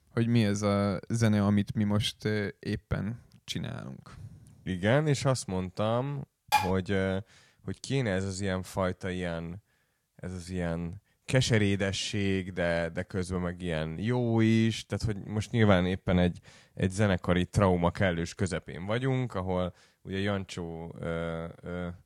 hogy mi ez a zene, amit mi most éppen csinálunk. Igen, és azt mondtam, hogy, hogy kéne ez az ilyen fajta, ilyen, ez az ilyen keserédesség, de de közben meg ilyen jó is. Tehát, hogy most nyilván éppen egy, egy zenekari trauma kellős közepén vagyunk, ahol ugye Jancsó ö, ö,